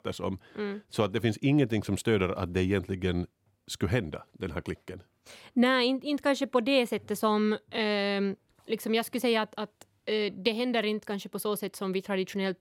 om. Mm. Så att det finns ingenting som stöder att det egentligen skulle hända, den här klicken. Nej, inte, inte kanske på det sättet. som- liksom, Jag skulle säga att, att det händer inte kanske på så sätt som vi traditionellt